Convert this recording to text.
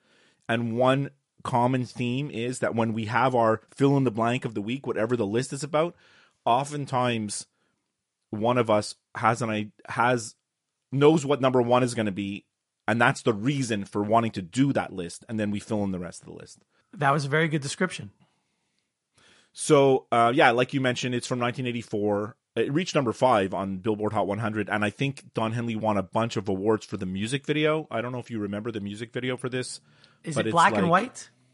and one common theme is that when we have our fill in the blank of the week, whatever the list is about, oftentimes one of us has an i has knows what number 1 is going to be. And that's the reason for wanting to do that list. And then we fill in the rest of the list. That was a very good description. So, uh, yeah, like you mentioned, it's from 1984. It reached number five on Billboard Hot 100. And I think Don Henley won a bunch of awards for the music video. I don't know if you remember the music video for this. Is but it it's black like, and white?